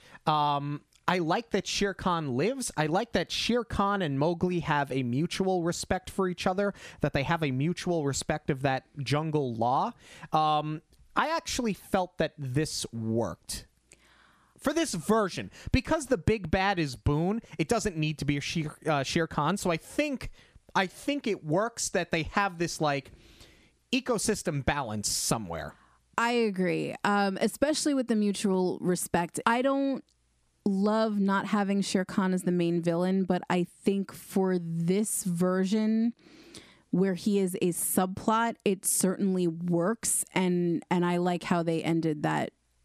Um... I like that Shere Khan lives. I like that Shere Khan and Mowgli have a mutual respect for each other, that they have a mutual respect of that jungle law. Um, I actually felt that this worked. For this version, because the big bad is Boon, it doesn't need to be a Shere, uh, Shere Khan, so I think I think it works that they have this like ecosystem balance somewhere. I agree. Um especially with the mutual respect. I don't Love not having Shere Khan as the main villain, but I think for this version where he is a subplot, it certainly works, and and I like how they ended that